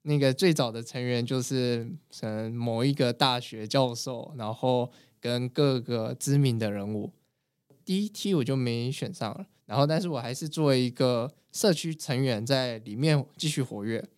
那个最早的成员就是呃某一个大学教授，然后跟各个知名的人物。第一梯我就没选上了，然后但是我还是作为一个社区成员在里面继续活跃